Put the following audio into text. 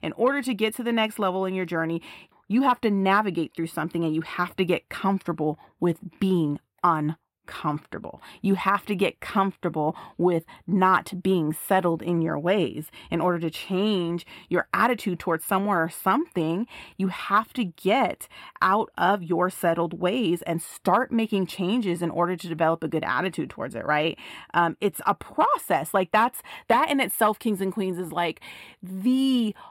in order to get to the next level in your journey you have to navigate through something and you have to get comfortable with being Uncomfortable. You have to get comfortable with not being settled in your ways in order to change your attitude towards somewhere or something. You have to get out of your settled ways and start making changes in order to develop a good attitude towards it, right? Um, it's a process. Like that's that in itself, kings and queens, is like the